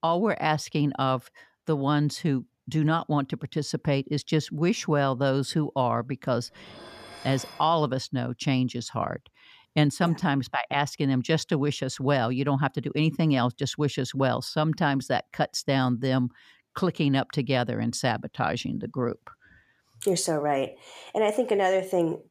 all we're asking of the ones who do not want to participate is just wish well those who are because as all of us know change is hard and sometimes yeah. by asking them just to wish us well you don't have to do anything else just wish us well sometimes that cuts down them clicking up together and sabotaging the group you're so right and i think another thing